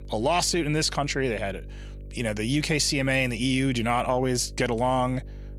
a lawsuit in this country. They had, you know, the UK CMA and the EU do not always get along.